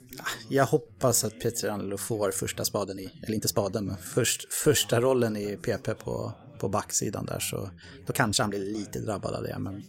Jag hoppas att Peter Angello får första spaden i... Eller inte spaden, men först, första rollen i PP på, på backsidan där. Så då kanske han blir lite drabbad av det. Men,